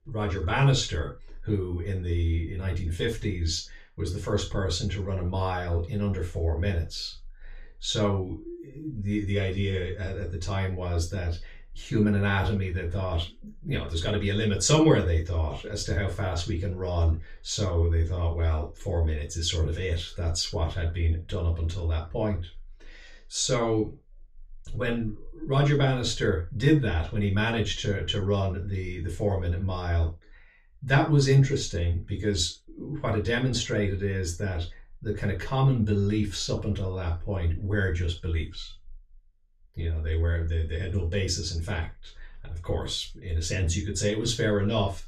Roger Bannister, who in the nineteen fifties was the first person to run a mile in under four minutes. So the the idea at the time was that human anatomy they thought, you know, there's got to be a limit somewhere, they thought, as to how fast we can run. So they thought, well, four minutes is sort of it. That's what had been done up until that point. So when Roger Bannister did that, when he managed to to run the, the four minute mile, that was interesting because what it demonstrated is that the kind of common beliefs up until that point were just beliefs. You know, they were they. They had no basis, in fact, and of course, in a sense, you could say it was fair enough